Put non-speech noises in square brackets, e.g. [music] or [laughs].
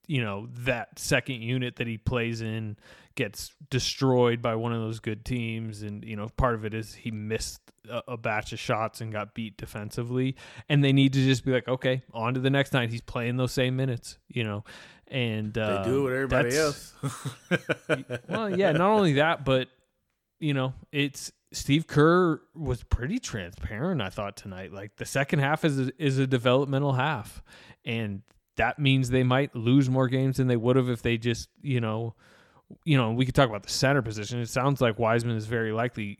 you know, that second unit that he plays in gets destroyed by one of those good teams and you know, part of it is he missed a, a batch of shots and got beat defensively. And they need to just be like, Okay, on to the next nine. He's playing those same minutes, you know. And uh, They do it with everybody else. [laughs] [laughs] well, yeah, not only that, but you know, it's Steve Kerr was pretty transparent I thought tonight like the second half is a, is a developmental half and that means they might lose more games than they would have if they just you know you know we could talk about the center position it sounds like Wiseman is very likely